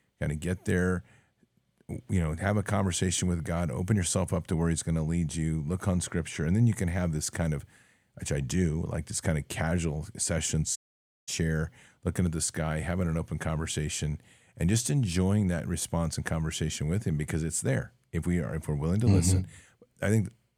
kind of get there you know have a conversation with god open yourself up to where he's going to lead you look on scripture and then you can have this kind of which i do like this kind of casual session chair looking at the sky having an open conversation and just enjoying that response and conversation with him because it's there if we are if we're willing to listen mm-hmm. i think